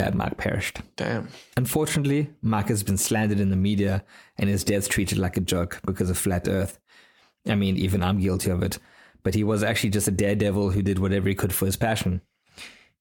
Mark perished. Damn. Unfortunately, Mark has been slandered in the media and his death treated like a joke because of Flat Earth. I mean, even I'm guilty of it, but he was actually just a daredevil who did whatever he could for his passion.